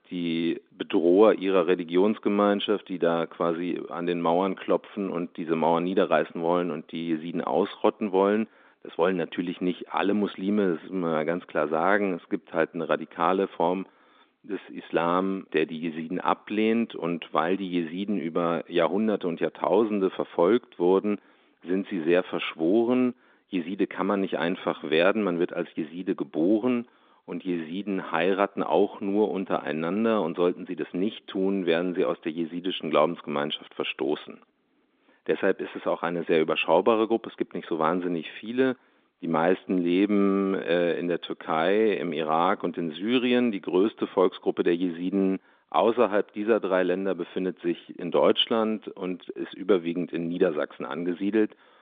die Bedroher ihrer Religionsgemeinschaft, die da quasi an den Mauern klopfen und diese Mauern niederreißen wollen und die Jesiden ausrotten wollen. Das wollen natürlich nicht alle Muslime, das müssen wir ganz klar sagen. Es gibt halt eine radikale Form des Islam, der die Jesiden ablehnt. Und weil die Jesiden über Jahrhunderte und Jahrtausende verfolgt wurden, sind sie sehr verschworen. Jeside kann man nicht einfach werden, man wird als Jeside geboren und Jesiden heiraten auch nur untereinander und sollten sie das nicht tun, werden sie aus der Jesidischen Glaubensgemeinschaft verstoßen. Deshalb ist es auch eine sehr überschaubare Gruppe, es gibt nicht so wahnsinnig viele, die meisten leben in der Türkei, im Irak und in Syrien, die größte Volksgruppe der Jesiden außerhalb dieser drei Länder befindet sich in Deutschland und ist überwiegend in Niedersachsen angesiedelt